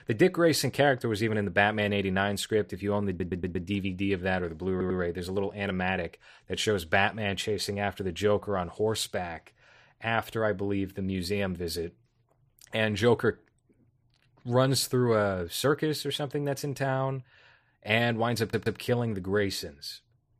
the Dick Grayson character was even in the Batman 89 script. If you own the DVD of that or the Blu ray, there's a little animatic that shows Batman chasing after the Joker on horseback. After I believe the museum visit, and Joker runs through a circus or something that's in town and winds up killing the Graysons.